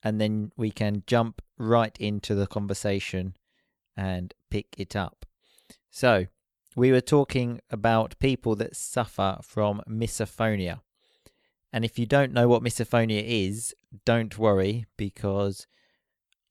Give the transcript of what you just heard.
and then we can jump right into the conversation and pick it up. So, we were talking about people that suffer from misophonia. And if you don't know what misophonia is, don't worry because